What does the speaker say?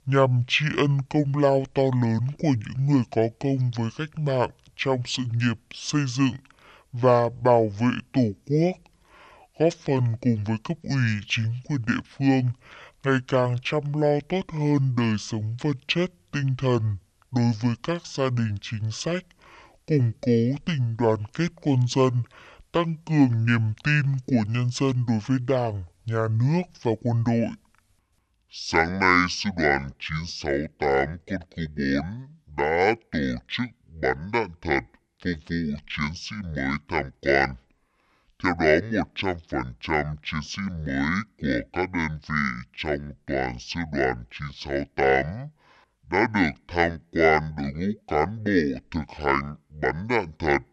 nhằm tri ân công lao to lớn của những người có công với cách mạng trong sự nghiệp xây dựng và bảo vệ tổ quốc, góp phần cùng với cấp ủy chính quyền địa phương ngày càng chăm lo tốt hơn đời sống vật chất, tinh thần đối với các gia đình chính sách, củng cố tình đoàn kết quân dân, tăng cường niềm tin của nhân dân đối với đảng, nhà nước và quân đội. Sáng nay sư đoàn 968 quân khu 4 đã tổ chức bắn đạn thật phục vụ chiến sĩ mới tham quan. Theo đó 100% chiến sĩ mới của các đơn vị trong toàn sư đoàn 968 đã được tham quan đội ngũ cán bộ thực hành bắn đạn thật